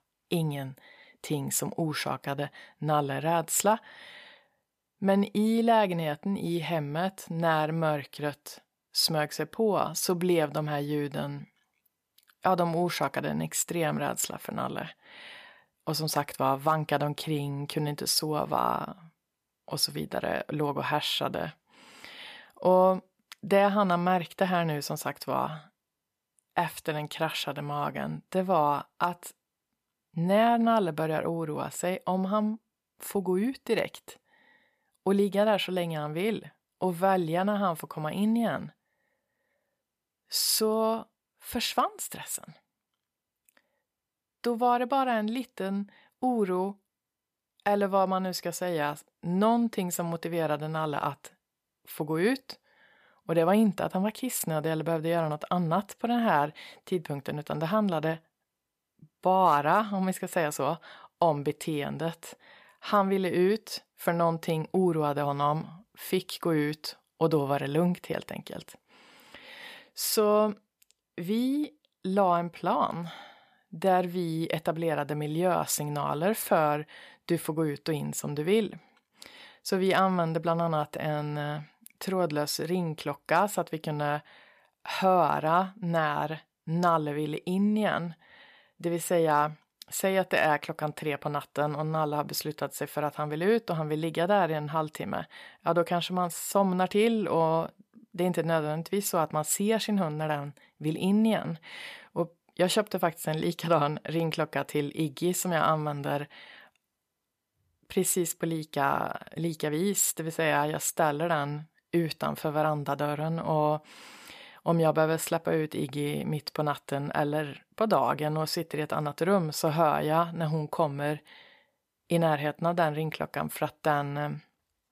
ingenting som orsakade Nalle rädsla. Men i lägenheten, i hemmet, när mörkret smög sig på så blev de här ljuden, ja, de orsakade en extrem rädsla för Nalle. Och som sagt var, vankade omkring, kunde inte sova och så vidare, låg och härsade. Och det Hanna märkte här nu, som sagt var, efter den kraschade magen, det var att när Nalle börjar oroa sig, om han får gå ut direkt och ligga där så länge han vill och välja när han får komma in igen, så försvann stressen. Då var det bara en liten oro, eller vad man nu ska säga, någonting som motiverade alla att få gå ut. Och det var inte att han var kissnödig eller behövde göra något annat på den här tidpunkten utan det handlade bara, om vi ska säga så, om beteendet. Han ville ut för någonting oroade honom, fick gå ut och då var det lugnt helt enkelt. Så vi la en plan där vi etablerade miljösignaler för du får gå ut och in som du vill. Så vi använde bland annat en trådlös ringklocka så att vi kunde höra när nalle vill in igen. Det vill säga, säg att det är klockan tre på natten och nalle har beslutat sig för att han vill ut och han vill ligga där i en halvtimme. Ja, då kanske man somnar till och det är inte nödvändigtvis så att man ser sin hund när den vill in igen. Och jag köpte faktiskt en likadan ringklocka till Iggy som jag använder precis på lika vis, det vill säga jag ställer den utanför verandadörren och om jag behöver släppa ut Iggy mitt på natten eller på dagen och sitter i ett annat rum så hör jag när hon kommer i närheten av den ringklockan för att den